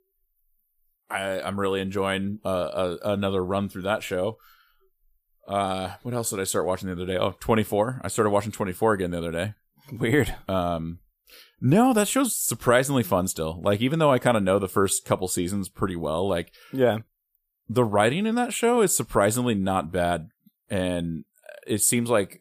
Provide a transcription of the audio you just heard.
i i'm really enjoying uh, a, another run through that show uh what else did i start watching the other day oh 24 i started watching 24 again the other day weird um no that show's surprisingly fun still like even though i kind of know the first couple seasons pretty well like yeah the writing in that show is surprisingly not bad and it seems like